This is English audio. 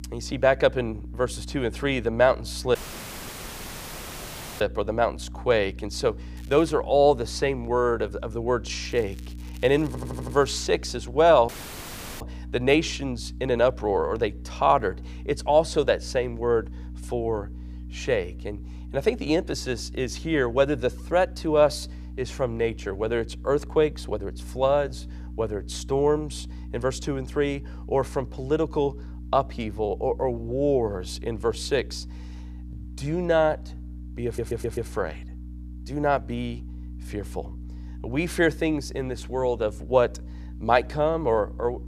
You see, back up in verses two and three, the mountains slip or the mountains quake. And so those are all the same word of, of the word shake. And in verse six as well, the nations in an uproar or they tottered. It's also that same word for shake. And, and I think the emphasis is here whether the threat to us is from nature, whether it's earthquakes, whether it's floods, whether it's storms in verse two and three, or from political upheaval or, or wars in verse six do not be afraid. do not be fearful. we fear things in this world of what might come or, or